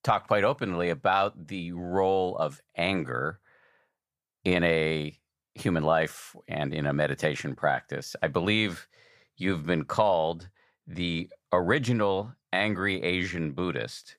talked quite openly about the role of anger in a human life and in a meditation practice. I believe you've been called the original. Angry Asian Buddhist.